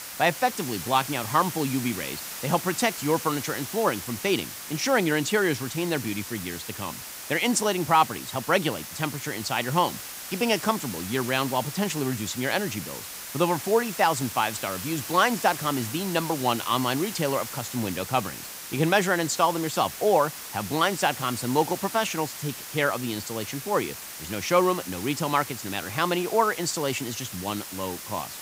By effectively blocking out harmful UV rays, they help protect your furniture and flooring from fading, ensuring your interiors retain their beauty for years to come. Their insulating properties help regulate the temperature inside your home, keeping it comfortable year round while potentially reducing your energy bills. With over 40,000 five star reviews, Blinds.com is the number one online retailer of custom window coverings. You can measure and install them yourself, or have Blinds.com send local professionals to take care of the installation for you. There's no showroom, no retail markets, no Matter how many, or installation is just one low cost.